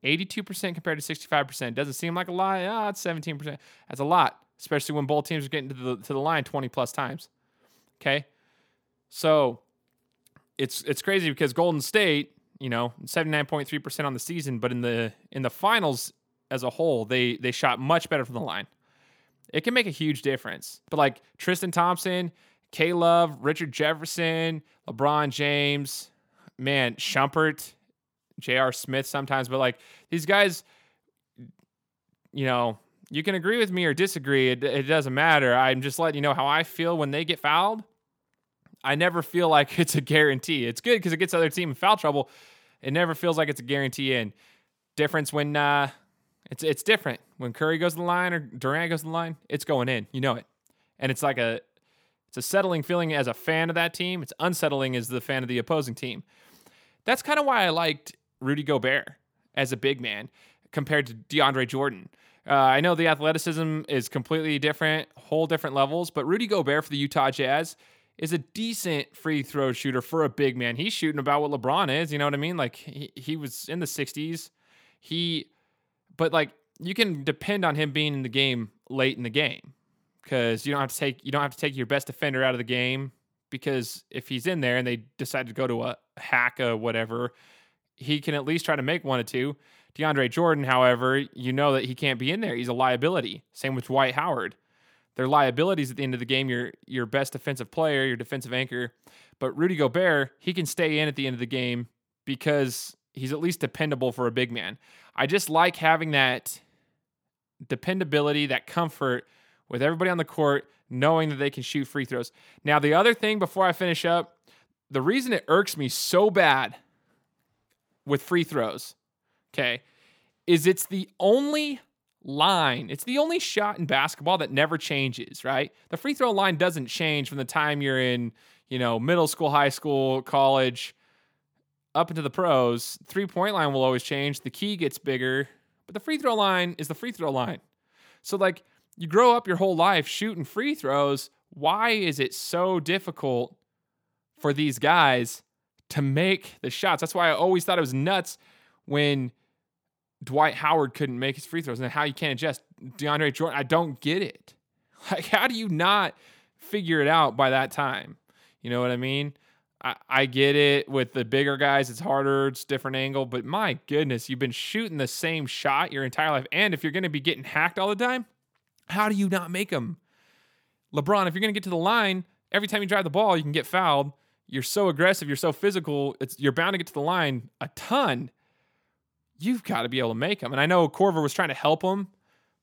82% compared to 65% doesn't seem like a lie. Ah, oh, it's 17%. That's a lot, especially when both teams are getting to the to the line 20 plus times. Okay? So, it's it's crazy because Golden State, you know, 79.3% on the season, but in the in the finals as a whole, they they shot much better from the line. It can make a huge difference. But like Tristan Thompson K Love, Richard Jefferson, LeBron James, man, Schumpert, J.R. Smith. Sometimes, but like these guys, you know, you can agree with me or disagree. It, it doesn't matter. I'm just letting you know how I feel when they get fouled. I never feel like it's a guarantee. It's good because it gets other team in foul trouble. It never feels like it's a guarantee. In difference, when uh it's it's different when Curry goes to the line or Durant goes to the line. It's going in. You know it, and it's like a. It's a settling feeling as a fan of that team. It's unsettling as the fan of the opposing team. That's kind of why I liked Rudy Gobert as a big man compared to DeAndre Jordan. Uh, I know the athleticism is completely different, whole different levels, but Rudy Gobert for the Utah Jazz is a decent free throw shooter for a big man. He's shooting about what LeBron is. You know what I mean? Like he, he was in the sixties. He but like you can depend on him being in the game late in the game. Because you don't have to take you don't have to take your best defender out of the game. Because if he's in there and they decide to go to a hack or whatever, he can at least try to make one or two. DeAndre Jordan, however, you know that he can't be in there. He's a liability. Same with Dwight Howard. They're liabilities at the end of the game. Your your best defensive player, your defensive anchor. But Rudy Gobert, he can stay in at the end of the game because he's at least dependable for a big man. I just like having that dependability, that comfort with everybody on the court knowing that they can shoot free throws. Now the other thing before I finish up, the reason it irks me so bad with free throws, okay, is it's the only line. It's the only shot in basketball that never changes, right? The free throw line doesn't change from the time you're in, you know, middle school, high school, college up into the pros. Three point line will always change, the key gets bigger, but the free throw line is the free throw line. So like you grow up your whole life shooting free throws. Why is it so difficult for these guys to make the shots? That's why I always thought it was nuts when Dwight Howard couldn't make his free throws, and how you can't adjust DeAndre Jordan. I don't get it. Like, how do you not figure it out by that time? You know what I mean? I, I get it with the bigger guys. It's harder. It's different angle. But my goodness, you've been shooting the same shot your entire life, and if you're going to be getting hacked all the time. How do you not make them? LeBron, if you're going to get to the line, every time you drive the ball, you can get fouled. You're so aggressive. You're so physical. It's, you're bound to get to the line a ton. You've got to be able to make them. And I know Corver was trying to help him,